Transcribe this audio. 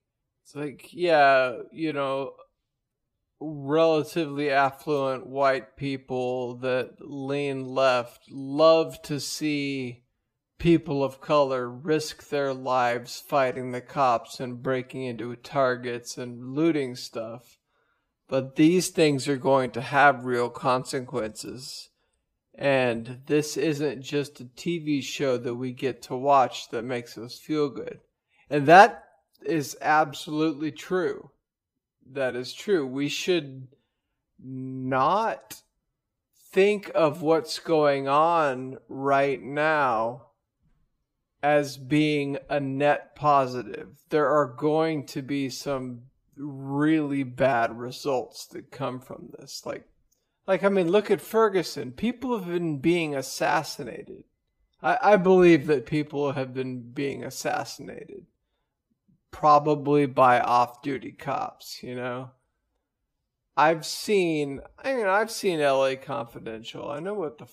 it's like, yeah, you know, relatively affluent white people that lean left love to see people of color risk their lives fighting the cops and breaking into targets and looting stuff. But these things are going to have real consequences. And this isn't just a TV show that we get to watch that makes us feel good. And that is absolutely true. That is true. We should not think of what's going on right now as being a net positive. There are going to be some really bad results that come from this. Like like I mean look at Ferguson. People have been being assassinated. I, I believe that people have been being assassinated, probably by off duty cops, you know? I've seen I mean I've seen LA confidential. I know what the